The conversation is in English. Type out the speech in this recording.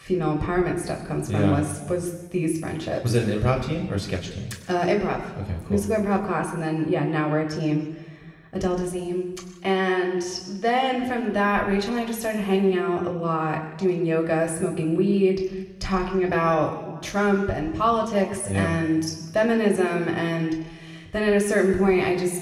female empowerment stuff comes from. Yeah. Was was these friendships? Was it an improv team or a sketch team? Uh, improv. Okay, cool. Musical improv class, and then yeah, now we're a team. Adele, Dazeem, and then from that, Rachel and I just started hanging out a lot, doing yoga, smoking weed talking about trump and politics yeah. and feminism and then at a certain point i